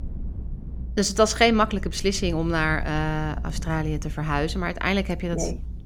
Dus het was geen makkelijke beslissing om naar uh, Australië te verhuizen, maar uiteindelijk heb je dat